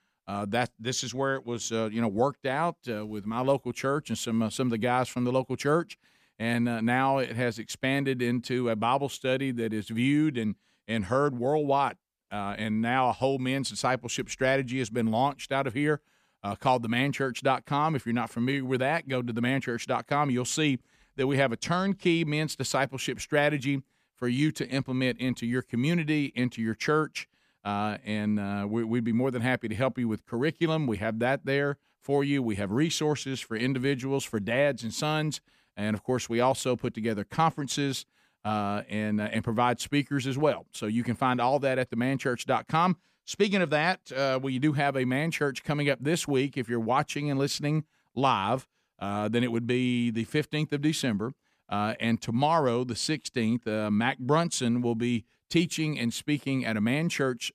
this is where it was uh, you know worked out uh, with my local church and some, uh, some of the guys from the local church. And uh, now it has expanded into a Bible study that is viewed and, and heard worldwide. Uh, and now a whole men's discipleship strategy has been launched out of here. Uh, called themanchurch.com. If you're not familiar with that, go to themanchurch.com. You'll see that we have a turnkey men's discipleship strategy for you to implement into your community, into your church. Uh, and uh, we, we'd be more than happy to help you with curriculum. We have that there for you. We have resources for individuals, for dads and sons. And of course, we also put together conferences uh, and, uh, and provide speakers as well. So you can find all that at themanchurch.com. Speaking of that, uh, we well, do have a man church coming up this week. If you're watching and listening live, uh, then it would be the 15th of December. Uh, and tomorrow, the 16th, uh, Mac Brunson will be teaching and speaking at a man church